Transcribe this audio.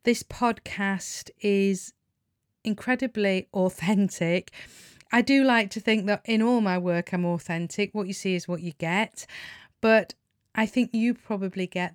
this podcast is Incredibly authentic. I do like to think that in all my work I'm authentic. What you see is what you get. But I think you probably get